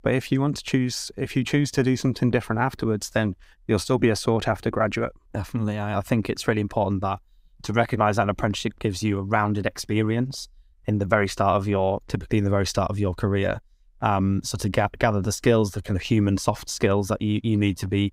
But if you want to choose, if you choose to do something different afterwards, then you'll still be a sought after graduate. Definitely. I, I think it's really important that to recognize that an apprenticeship gives you a rounded experience in the very start of your, typically in the very start of your career. Um, so to get, gather the skills, the kind of human soft skills that you, you need to be